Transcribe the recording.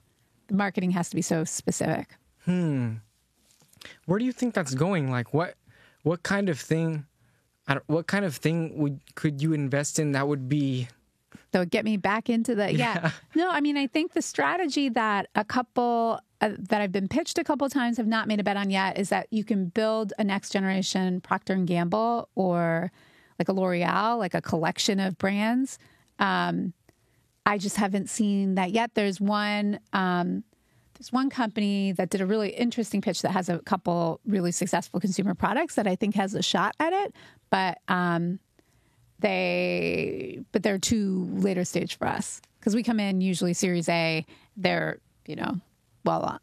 marketing has to be so specific. Hmm. Where do you think that's going? Like, what what kind of thing? I don't, what kind of thing would could you invest in that would be that would get me back into the... Yeah. yeah. No, I mean, I think the strategy that a couple. That I've been pitched a couple of times have not made a bet on yet is that you can build a next generation Procter and Gamble or like a L'Oreal, like a collection of brands. Um, I just haven't seen that yet. There's one, um, there's one company that did a really interesting pitch that has a couple really successful consumer products that I think has a shot at it, but um, they but they're too later stage for us because we come in usually Series A. They're you know well